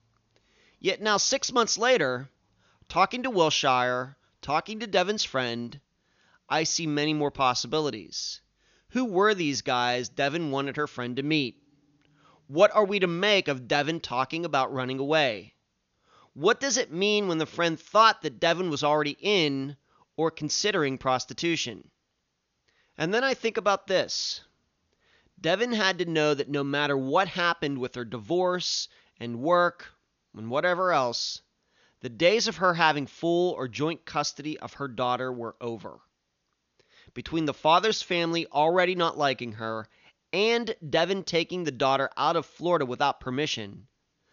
Yet now, six months later, talking to Wilshire, talking to Devin's friend, I see many more possibilities. Who were these guys Devin wanted her friend to meet? What are we to make of Devin talking about running away? What does it mean when the friend thought that Devin was already in or considering prostitution? And then I think about this Devin had to know that no matter what happened with her divorce and work and whatever else, the days of her having full or joint custody of her daughter were over. Between the father's family already not liking her, and Devin taking the daughter out of Florida without permission,